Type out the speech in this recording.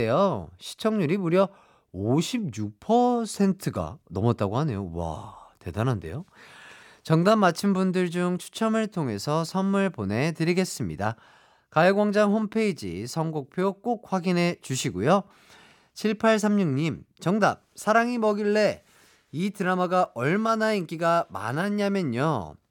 시청률이 무려 56%가 넘었다고 하네요 와 대단한데요 정답 맞힌 분들 중 추첨을 통해서 선물 보내드리겠습니다 가요공장 홈페이지 선곡표 꼭 확인해 주시고요 7836님 정답 사랑이 뭐길래 이 드라마가 얼마나 인기가 많았냐면요